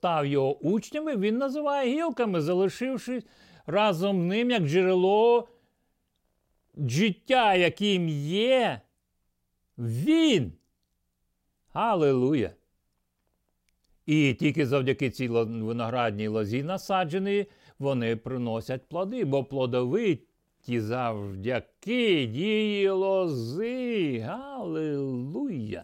його учнями, він називає гілками, залишивши разом ним як джерело життя, яким є він. Халилуя. І тільки завдяки цій виноградній лозі, насадженій вони приносять плоди, бо плодовиті завжди дії лози. Аллилуйя.